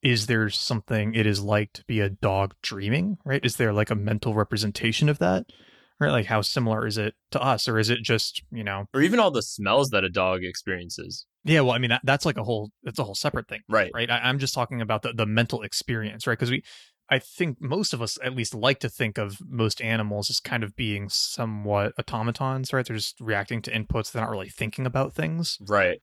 Is there something it is like to be a dog dreaming, right? Is there like a mental representation of that, right? Like, how similar is it to us, or is it just, you know, or even all the smells that a dog experiences? Yeah. Well, I mean, that, that's like a whole, it's a whole separate thing, right? Right. I, I'm just talking about the, the mental experience, right? Because we, I think most of us at least like to think of most animals as kind of being somewhat automatons, right? They're just reacting to inputs, they're not really thinking about things, right?